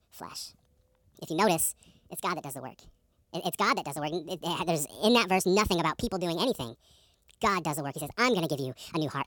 flesh. If you notice, it's God that does the work. It's God that does the work. There's in that verse nothing about people doing anything. God does the work. He says, I'm going to give you a new heart.